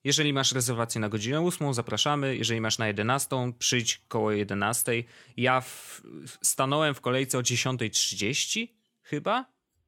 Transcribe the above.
Jeżeli masz rezerwację na godzinę ósmą, zapraszamy. Jeżeli masz na jedenastą, przyjdź koło jedenastej. Ja w, stanąłem w kolejce o 10.30, chyba,